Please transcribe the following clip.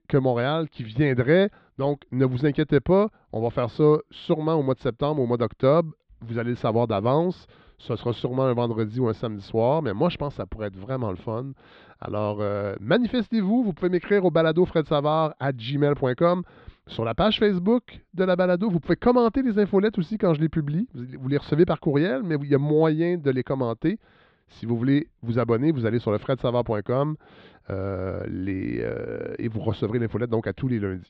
que Montréal, qui viendraient. Donc, ne vous inquiétez pas. On va faire ça sûrement au mois de septembre, au mois d'octobre. Vous allez le savoir d'avance. Ce sera sûrement un vendredi ou un samedi soir, mais moi, je pense que ça pourrait être vraiment le fun. Alors, euh, manifestez-vous. Vous pouvez m'écrire au baladofredsavard à gmail.com. Sur la page Facebook de la balado, vous pouvez commenter les infolettes aussi quand je les publie. Vous les recevez par courriel, mais il y a moyen de les commenter. Si vous voulez vous abonner, vous allez sur le euh, euh, et vous recevrez l'infolette, donc à tous les